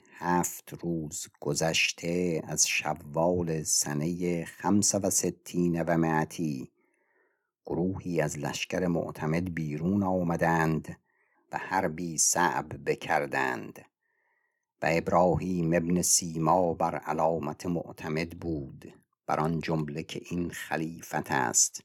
هفت روز گذشته از شوال سنه خمس و و معتی گروهی از لشکر معتمد بیرون آمدند و بی سعب بکردند و ابراهیم ابن سیما بر علامت معتمد بود بر آن جمله که این خلیفت است